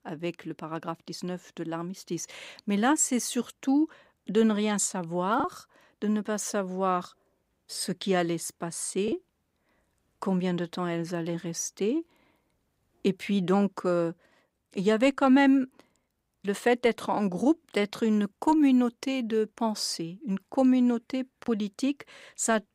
avec le paragraphe dix-neuf de l'armistice. Mais là, c'est surtout de ne rien savoir, de ne pas savoir ce qui allait se passer, combien de temps elles allaient rester, et puis donc il euh, y avait quand même le fait d'être en groupe, d'être une communauté de pensée, une communauté politique, ça a